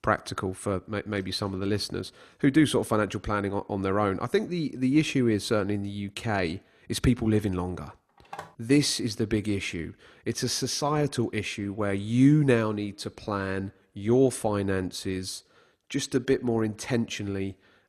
practical for maybe some of the listeners who do sort of financial planning on, on their own. I think the the issue is certainly in the UK is people living longer. This is the big issue. It's a societal issue where you now need to plan your finances just a bit more intentionally.